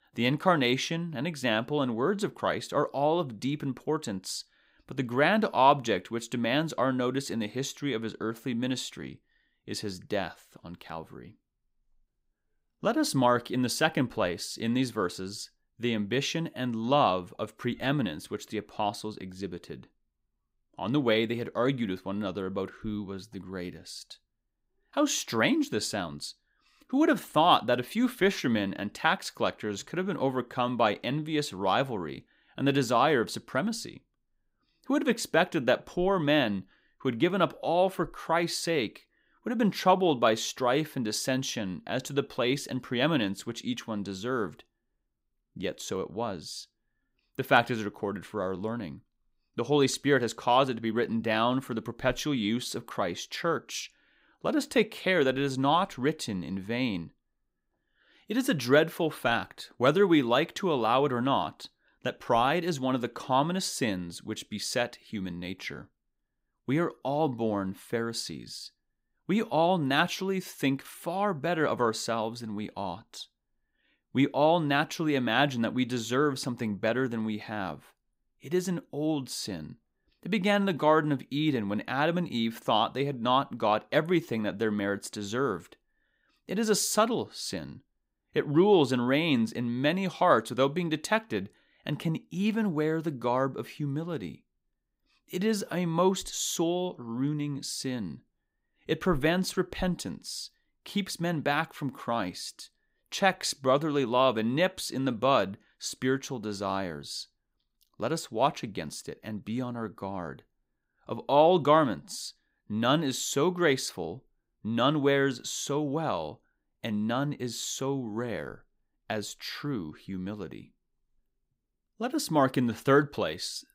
The incarnation and example and words of Christ are all of deep importance, but the grand object which demands our notice in the history of his earthly ministry is his death on Calvary. Let us mark in the second place, in these verses, the ambition and love of preeminence which the apostles exhibited. On the way, they had argued with one another about who was the greatest. How strange this sounds! Who would have thought that a few fishermen and tax collectors could have been overcome by envious rivalry and the desire of supremacy? Who would have expected that poor men who had given up all for Christ's sake would have been troubled by strife and dissension as to the place and preeminence which each one deserved? Yet so it was. The fact is recorded for our learning. The Holy Spirit has caused it to be written down for the perpetual use of Christ's church. Let us take care that it is not written in vain. It is a dreadful fact, whether we like to allow it or not, that pride is one of the commonest sins which beset human nature. We are all born Pharisees. We all naturally think far better of ourselves than we ought. We all naturally imagine that we deserve something better than we have. It is an old sin. It began in the Garden of Eden when Adam and Eve thought they had not got everything that their merits deserved. It is a subtle sin. It rules and reigns in many hearts without being detected and can even wear the garb of humility. It is a most soul ruining sin. It prevents repentance, keeps men back from Christ, checks brotherly love, and nips in the bud spiritual desires. Let us watch against it and be on our guard. Of all garments, none is so graceful, none wears so well, and none is so rare as true humility. Let us mark in the third place